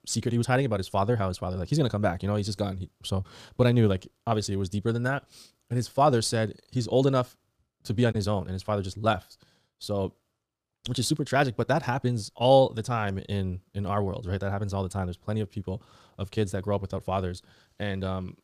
secret he was hiding about his father how his father like he's going to come back you know he's just gone he, so but i knew like obviously it was deeper than that and his father said he's old enough to be on his own and his father just left so which is super tragic but that happens all the time in in our world right that happens all the time there's plenty of people of kids that grow up without fathers and um,